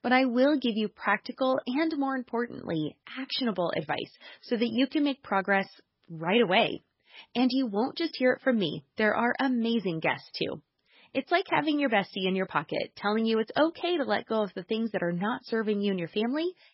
But I will give you practical and, more importantly, actionable advice so that you can make progress right away. And you won't just hear it from me. There are amazing guests too. It's like having your bestie in your pocket telling you it's okay to let go of the things that are not serving you and your family